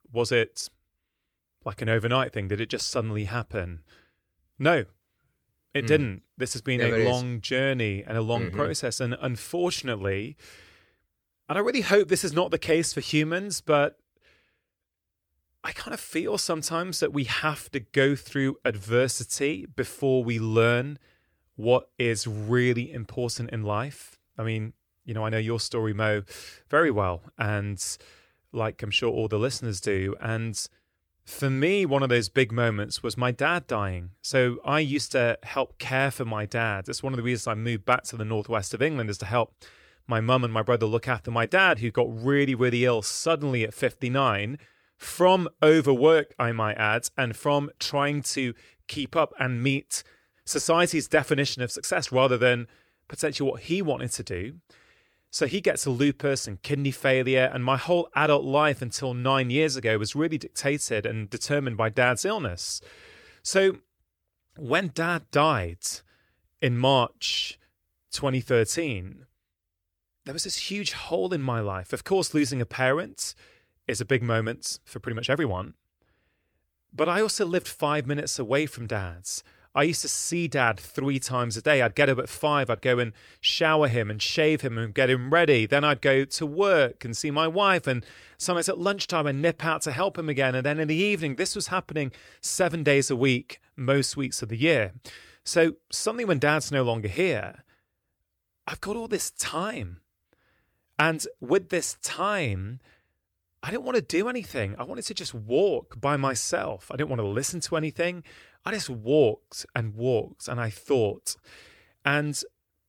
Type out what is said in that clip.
was it like an overnight thing? Did it just suddenly happen? No, it mm. didn't. This has been yeah, a long is. journey and a long mm-hmm. process. And unfortunately, and I really hope this is not the case for humans, but I kind of feel sometimes that we have to go through adversity before we learn what is really important in life. I mean, you know, I know your story, Mo, very well, and like I'm sure all the listeners do. And for me, one of those big moments was my dad dying. So I used to help care for my dad. That's one of the reasons I moved back to the northwest of England is to help my mum and my brother look after my dad, who got really, really ill suddenly at 59, from overwork, I might add, and from trying to keep up and meet society's definition of success rather than potentially what he wanted to do so he gets a lupus and kidney failure and my whole adult life until nine years ago was really dictated and determined by dad's illness so when dad died in march 2013 there was this huge hole in my life of course losing a parent is a big moment for pretty much everyone but i also lived five minutes away from dad's I used to see dad three times a day. I'd get up at five, I'd go and shower him and shave him and get him ready. Then I'd go to work and see my wife. And sometimes at lunchtime, I'd nip out to help him again. And then in the evening, this was happening seven days a week, most weeks of the year. So, suddenly when dad's no longer here, I've got all this time. And with this time, I didn't want to do anything. I wanted to just walk by myself, I didn't want to listen to anything. I just walked and walked and I thought. And,